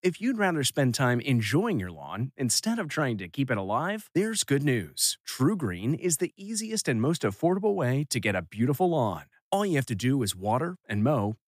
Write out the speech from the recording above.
if you'd rather spend time enjoying your lawn instead of trying to keep it alive, there's good news. True Green is the easiest and most affordable way to get a beautiful lawn all you have to do is water and mow